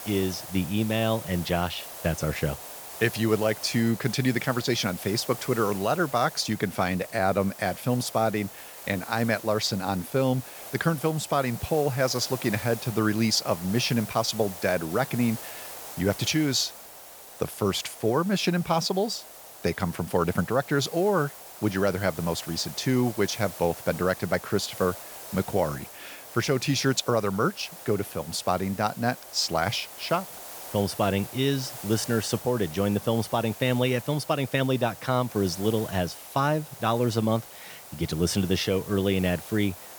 is the email and josh that's our show if you would like to continue the conversation on Facebook, Twitter, or Letterboxd, you can find Adam at FilmSpotting, and I'm at Larson on film. The current Film Spotting poll has us looking ahead to the release of Mission Impossible Dead Reckoning. You have to choose the first four Mission Impossibles. They come from four different directors. Or would you rather have the most recent two, which have both been directed by Christopher McQuarrie? For show t shirts or other merch, go to filmspotting.net slash shop. Film Spotting is listener supported. Join the Film Spotting family at FilmSpottingFamily.com for as little as $5 a month. You get to listen to the show early and ad free,